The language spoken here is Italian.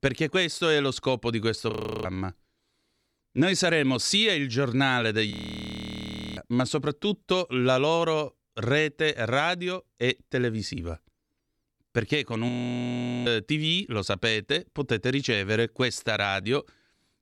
Perché questo è lo scopo di questo programma. Noi saremo sia il giornale degli d'Italia, ma soprattutto la loro rete radio e televisiva. Perché con uno TV, lo sapete, potete ricevere questa radio